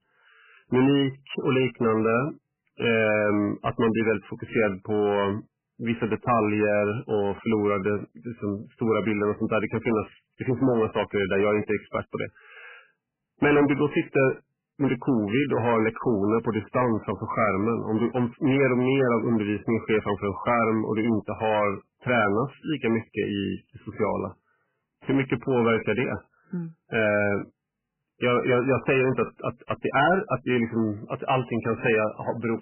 eh, och liknande, eh, att man blir väldigt fokuserad på vissa detaljer och förlorade det, stora bilder och sånt där. Det, kan finnas, det finns många saker där. jag är inte expert på det. Men om du då sitter under covid och har lektioner på distans framför skärmen, om, du, om mer och mer av undervisningen sker framför en skärm och du inte har tränats lika mycket i det sociala, hur mycket påverkar det? Mm. Eh, jag, jag, jag säger inte att, att, att det är, att, det är liksom, att allting kan säga bero